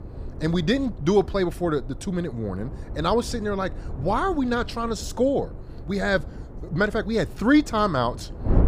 and we didn't do a play before the, the two minute warning and i was sitting there like why are we not trying to score we have Matter of fact, we had three timeouts,